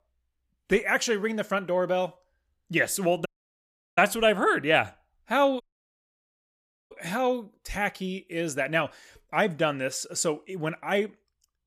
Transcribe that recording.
They actually ring the front doorbell. Yes, well, that's what I've heard. Yeah, how how tacky is that? Now, I've done this. So when I